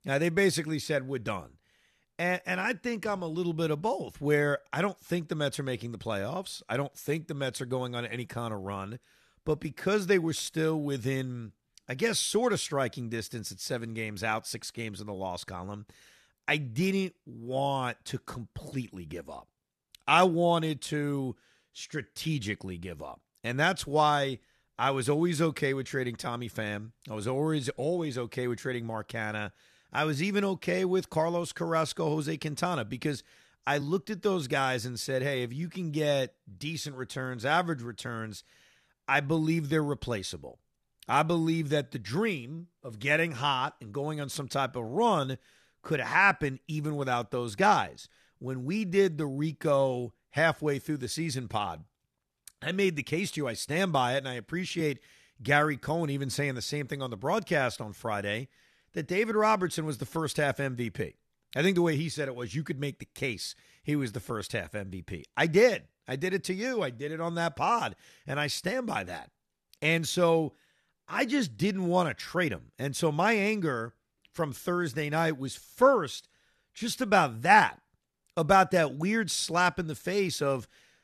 Now they basically said, We're done. And, and I think I'm a little bit of both. Where I don't think the Mets are making the playoffs, I don't think the Mets are going on any kind of run. But because they were still within, I guess, sort of striking distance at seven games out, six games in the loss column, I didn't want to completely give up. I wanted to strategically give up, and that's why I was always okay with trading Tommy Pham. I was always always okay with trading Marcana. I was even okay with Carlos Carrasco, Jose Quintana, because I looked at those guys and said, hey, if you can get decent returns, average returns, I believe they're replaceable. I believe that the dream of getting hot and going on some type of run could happen even without those guys. When we did the Rico halfway through the season pod, I made the case to you I stand by it, and I appreciate Gary Cohen even saying the same thing on the broadcast on Friday. That David Robertson was the first half MVP. I think the way he said it was, you could make the case he was the first half MVP. I did. I did it to you. I did it on that pod, and I stand by that. And so, I just didn't want to trade him. And so, my anger from Thursday night was first just about that, about that weird slap in the face of,